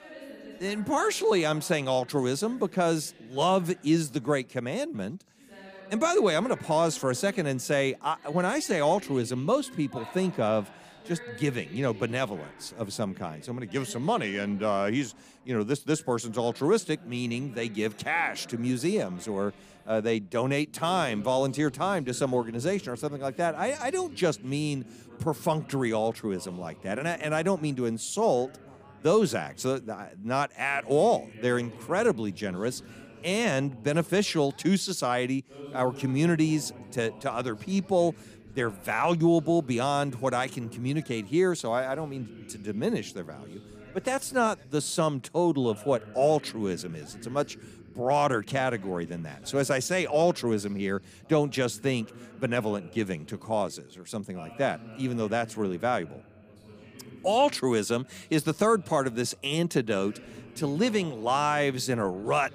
And partially I'm saying altruism because love is the great commandment. And by the way, I'm going to pause for a second and say, I, when I say altruism, most people think of just giving, you know, benevolence of some kind. So I'm going to give some money, and uh, he's, you know, this this person's altruistic, meaning they give cash to museums or uh, they donate time, volunteer time to some organization or something like that. I, I don't just mean perfunctory altruism like that, and I, and I don't mean to insult those acts. So not at all. They're incredibly generous. And beneficial to society, our communities, to, to other people. They're valuable beyond what I can communicate here. So I, I don't mean to diminish their value, but that's not the sum total of what altruism is. It's a much broader category than that. So as I say altruism here, don't just think benevolent giving to causes or something like that, even though that's really valuable. Altruism is the third part of this antidote to living lives in a rut